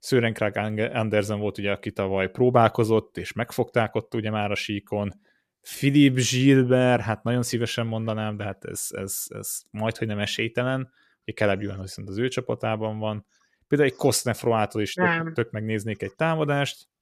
Sören Kragh Andersen volt ugye, aki tavaly próbálkozott, és megfogták ott ugye már a síkon. Filip Gilbert, hát nagyon szívesen mondanám, de hát ez, ez, ez majd, hogy nem esélytelen. még Kelebb viszont az ő csapatában van. Például egy Koszne Froától is tök, tök, megnéznék egy támadást.